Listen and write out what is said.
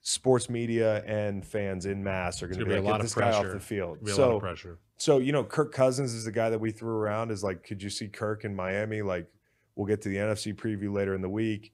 sports media and fans in mass are going to be, be, like, a, lot get this guy be so, a lot of off the field so so you know Kirk Cousins is the guy that we threw around is like could you see Kirk in Miami like we'll get to the NFC preview later in the week